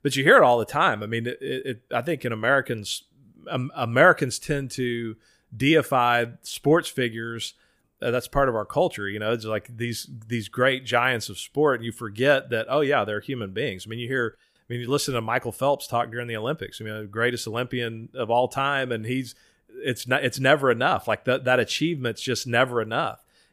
but you hear it all the time. I mean, it, it, I think in Americans, um, Americans tend to deify sports figures. Uh, that's part of our culture, you know. It's like these these great giants of sport. and You forget that, oh yeah, they're human beings. I mean, you hear, I mean, you listen to Michael Phelps talk during the Olympics. I mean, the greatest Olympian of all time, and he's it's not, it's never enough. Like that, that achievement's just never enough.